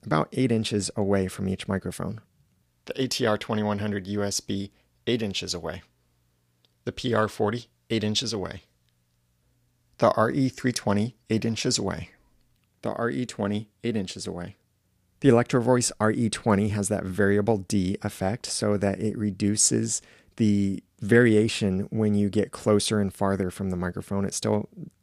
about 8 inches away from each microphone. The ATR2100 USB, 8 inches away. The PR40, 8 inches away. The RE320, 8 inches away. The RE20, 8 inches away. The Electro-Voice RE20 has that variable D effect so that it reduces the variation when you get closer and farther from the microphone. It still